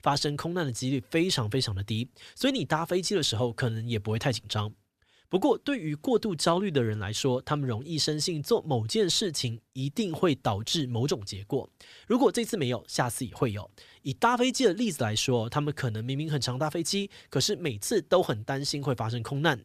发生空难的几率非常非常的低，所以你搭飞机的时候可能也不会太紧张。不过，对于过度焦虑的人来说，他们容易深信做某件事情一定会导致某种结果。如果这次没有，下次也会有。以搭飞机的例子来说，他们可能明明很常搭飞机，可是每次都很担心会发生空难，